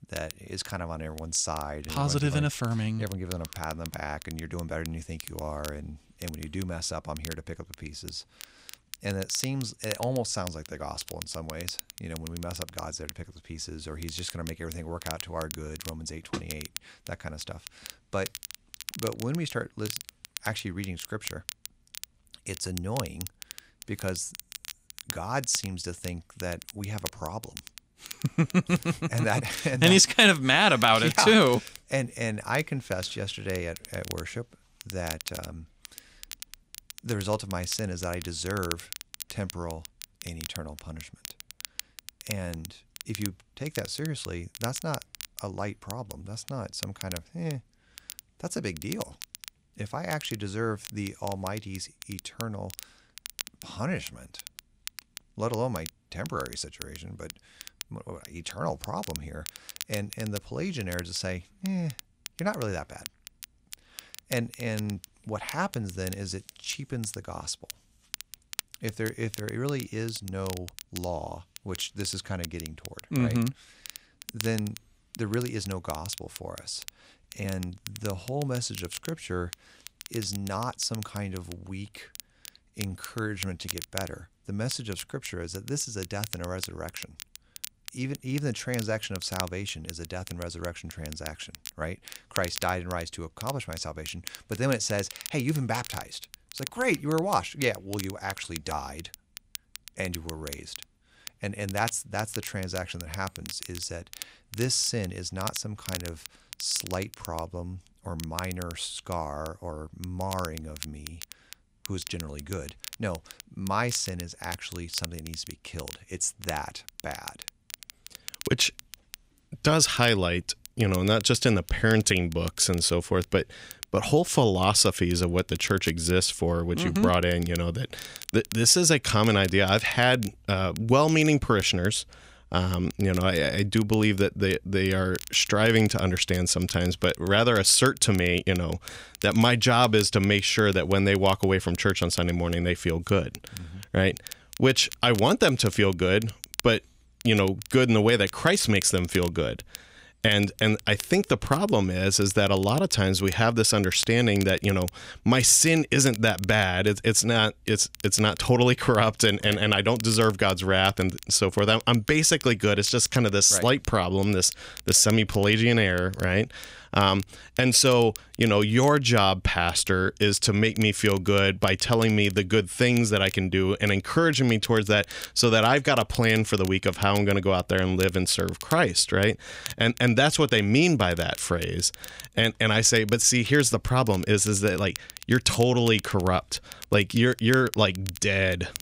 that is kind of on everyone's side, positive everyone's like, and affirming. Everyone gives them a pat on the back, and you're doing better than you think you are. And, and when you do mess up, I'm here to pick up the pieces. And it seems it almost sounds like the gospel in some ways. You know, when we mess up, God's there to pick up the pieces, or He's just going to make everything work out to our good. Romans 8:28, that kind of stuff. But but when we start listen, actually reading scripture, it's annoying because God seems to think that we have a problem. and, that, and that, and he's kind of mad about it yeah. too. And and I confessed yesterday at at worship that um, the result of my sin is that I deserve temporal and eternal punishment. And if you take that seriously, that's not a light problem. That's not some kind of eh. That's a big deal. If I actually deserve the Almighty's eternal punishment, let alone my temporary situation, but eternal problem here. And and the Pelagian error to say, eh, you're not really that bad. And and what happens then is it cheapens the gospel. If there, if there really is no law, which this is kind of getting toward, mm-hmm. right? Then there really is no gospel for us. And the whole message of scripture is not some kind of weak encouragement to get better. The message of scripture is that this is a death and a resurrection. Even, even the transaction of salvation is a death and resurrection transaction right christ died and rose to accomplish my salvation but then when it says hey you've been baptized it's like great you were washed yeah well you actually died and you were raised and, and that's, that's the transaction that happens is that this sin is not some kind of slight problem or minor scar or marring of me who is generally good no my sin is actually something that needs to be killed it's that bad which does highlight you know not just in the parenting books and so forth but but whole philosophies of what the church exists for which mm-hmm. you brought in you know that, that this is a common idea i've had uh, well-meaning parishioners um, you know I, I do believe that they they are striving to understand sometimes but rather assert to me you know that my job is to make sure that when they walk away from church on sunday morning they feel good mm-hmm. right which i want them to feel good but you know good in the way that Christ makes them feel good and and I think the problem is is that a lot of times we have this understanding that you know my sin isn't that bad it's, it's not it's it's not totally corrupt and, and and I don't deserve God's wrath and so forth I'm basically good it's just kind of this slight right. problem this the semi pelagian error right um, and so, you know, your job, pastor, is to make me feel good by telling me the good things that I can do and encouraging me towards that, so that I've got a plan for the week of how I'm going to go out there and live and serve Christ, right? And and that's what they mean by that phrase. And and I say, but see, here's the problem: is is that like you're totally corrupt, like you're you're like dead.